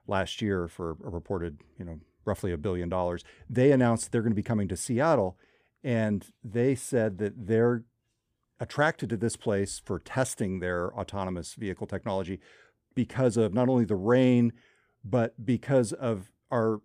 last year for a reported, you know, roughly a billion dollars. They announced they're going to be coming to Seattle. And they said that they're attracted to this place for testing their autonomous vehicle technology because of not only the rain, but because of our.